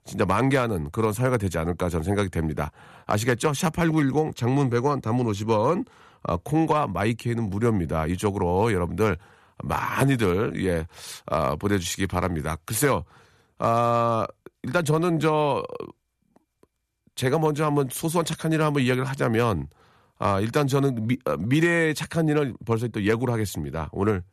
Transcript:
진짜 만개하는 그런 사회가 되지 않을까 저는 생각이 됩니다. 아시겠죠? 샵8910 장문 100원 단문 50원 콩과 마이케는 무료입니다. 이쪽으로 여러분들 많이들 예 보내주시기 바랍니다. 글쎄요. 일단 저는 저 제가 먼저 한번 소소한 착한 일을 한번 이야기를 하자면 일단 저는 미래의 착한 일을 벌써 또 예고를 하겠습니다. 오늘